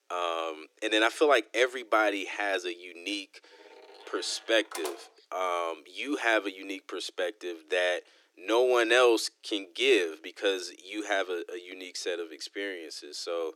and then i feel like everybody has a unique perspective um you have a unique perspective that no one else can give because you have a, a unique set of experiences so